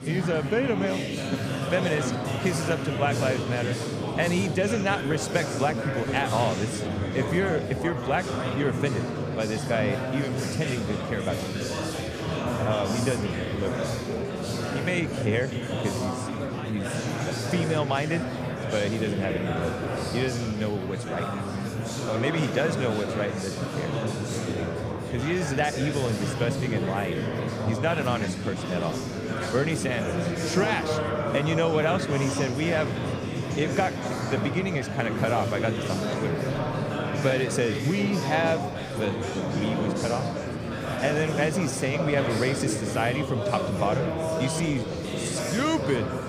He's a beta male, feminist, kisses up to Black Lives Matter. And he does not respect black people at all. This, if, you're, if you're black, you're offended by this guy even pretending to care about you. Um, he doesn't love you. He may care because he's, he's like female minded, but he doesn't have any love. He doesn't know what's right. Or maybe he does know what's right and doesn't care. Because he is that evil and disgusting and lying. He's not an honest person at all. Bernie Sanders, trash. And you know what else? When he said, We have, it got, the beginning is kind of cut off. I got this off of Twitter, but it says, We have, but the we was cut off. And then as he's saying, we have a racist society from top to bottom," you see, stupid.